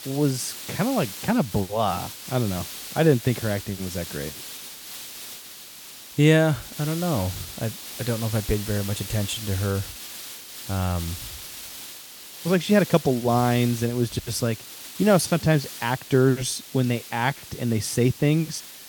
was kind of like kind of blah. I don't know. I didn't think her acting was that great. Yeah, I don't know. I, I don't know if I paid very much attention to her. Um, it was like she had a couple lines, and it was just like you know. Sometimes actors, when they act and they say things,